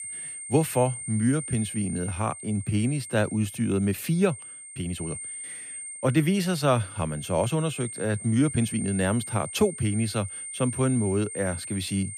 hvorfor myrepinsvinet har en penis der er udstyret med fire penisoder. Og det viser sig, har man så også undersøgt, at myrepensvinet nærmest har to peniser, som på en måde er, skal vi sige,